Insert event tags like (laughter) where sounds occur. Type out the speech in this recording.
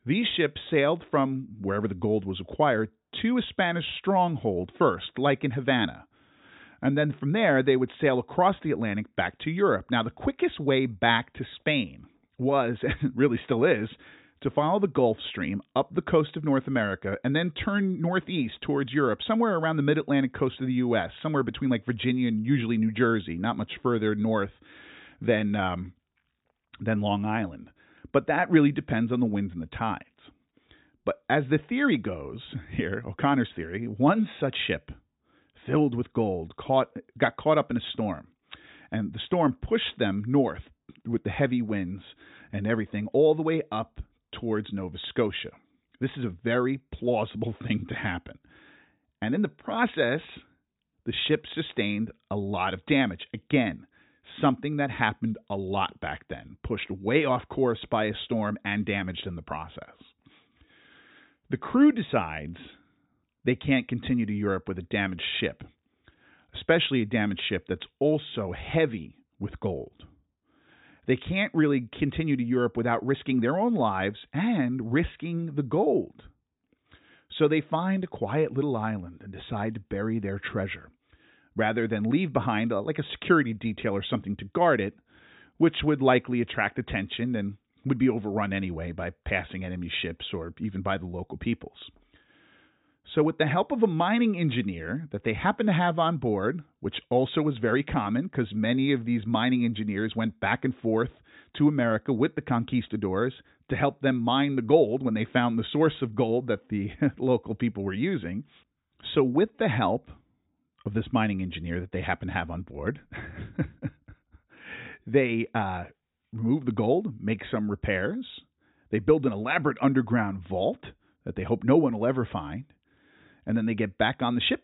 These ships sailed from wherever the gold was acquired to a Spanish stronghold first like in Havana and then from there they would sail across the Atlantic back to Europe now the quickest way back to Spain was and really still is to follow the Gulf Stream up the coast of North America and then turn northeast towards Europe, somewhere around the Mid-Atlantic coast of the U.S., somewhere between like Virginia and usually New Jersey, not much further north than um, than Long Island. But that really depends on the winds and the tides. But as the theory goes here, O'Connor's theory, one such ship filled with gold caught got caught up in a storm, and the storm pushed them north with the heavy winds and everything all the way up. Towards Nova Scotia. This is a very plausible thing to happen. And in the process, the ship sustained a lot of damage. Again, something that happened a lot back then, pushed way off course by a storm and damaged in the process. The crew decides they can't continue to Europe with a damaged ship, especially a damaged ship that's also heavy with gold they can't really continue to europe without risking their own lives and risking the gold so they find a quiet little island and decide to bury their treasure rather than leave behind a, like a security detail or something to guard it which would likely attract attention and would be overrun anyway by passing enemy ships or even by the local peoples so, with the help of a mining engineer that they happen to have on board, which also was very common because many of these mining engineers went back and forth to America with the conquistadors to help them mine the gold when they found the source of gold that the local people were using. So, with the help of this mining engineer that they happen to have on board, (laughs) they uh, remove the gold, make some repairs, they build an elaborate underground vault that they hope no one will ever find. And then they get back on the ship,